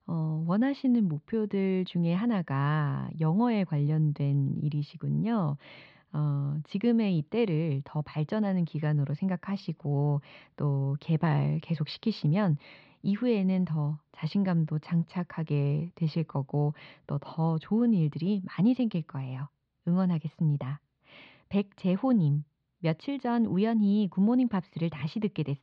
어, 원하시는 목표들 중에 하나가 영어에 관련된 일이시군요. 어, 지금의 이 때를 더 발전하는 기간으로 생각하시고 또 개발 계속 시키시면 이후에는 더 자신감도 장착하게 되실 거고 또더 좋은 일들이 많이 생길 거예요. 응원하겠습니다. 백재호님, 며칠 전 우연히 굿모닝 팝스를 다시 듣게